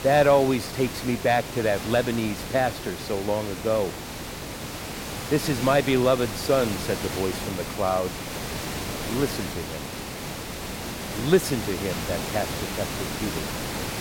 that always takes me back to that Lebanese pastor so long ago. This is my beloved son, said the voice from the cloud. Listen to him. Listen to him, that pastor kept repeating.